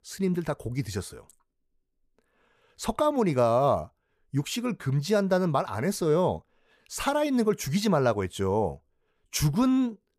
스님들 다 고기 드셨어요. 석가모니가 육식을 금지한다는 말안 했어요. 살아 있는 걸 죽이지 말라고 했죠. 죽은